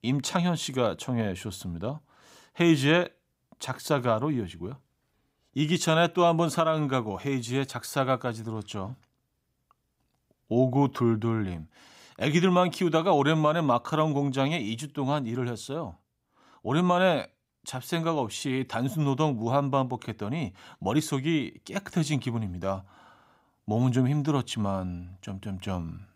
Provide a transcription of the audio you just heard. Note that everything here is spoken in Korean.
임창현 씨가 청해 주셨습니다. 헤이즈의 작사가로 이어지고요. 이기찬의 또한번 사랑은 가고, 헤이즈의 작사가까지 들었죠. 오구돌둘님 애기들만 키우다가 오랜만에 마카롱 공장에 2주 동안 일을 했어요. 오랜만에 잡생각 없이 단순 노동 무한반복 했더니 머릿속이 깨끗해진 기분입니다. 몸은 좀 힘들었지만, 점점점,